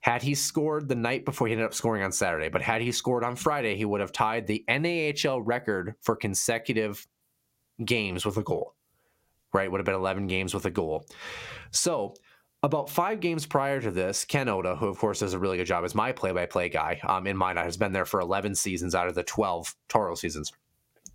had he scored the night before he ended up scoring on saturday but had he scored on friday he would have tied the nahl record for consecutive games with a goal right would have been 11 games with a goal so about five games prior to this ken oda who of course does a really good job as my play-by-play guy um, in mind has been there for 11 seasons out of the 12 toro seasons